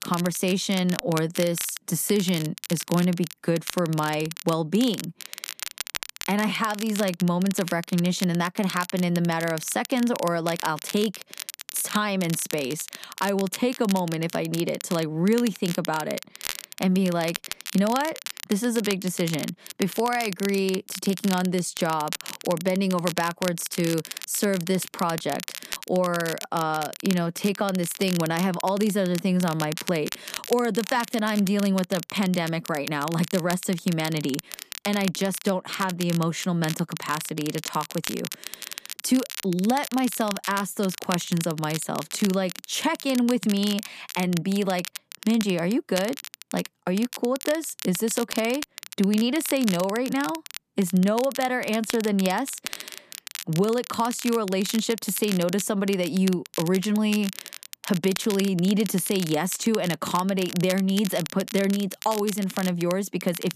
conversation or this decision is going to be good for my well being? And I have these like moments of recognition, and that could happen in the matter of seconds, or like I'll take time and space. I will take a moment if I need it to like really think about it and be like you know what this is a big decision before i agree to taking on this job or bending over backwards to serve this project or uh, you know take on this thing when i have all these other things on my plate or the fact that i'm dealing with a pandemic right now like the rest of humanity and i just don't have the emotional mental capacity to talk with you to let myself ask those questions of myself to like check in with me and be like minji are you good like, are you cool with this? Is this okay? Do we need to say no right now? Is no a better answer than yes? Will it cost you a relationship to say no to somebody that you originally, habitually needed to say yes to and accommodate their needs and put their needs always in front of yours? Because if